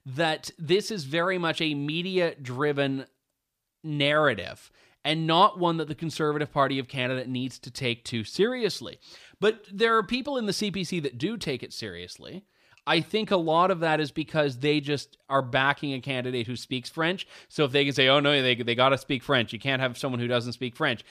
that this is very much a media driven narrative and not one that the Conservative Party of Canada needs to take too seriously. But there are people in the CPC that do take it seriously. I think a lot of that is because they just are backing a candidate who speaks French. So if they can say, oh, no, they, they got to speak French, you can't have someone who doesn't speak French.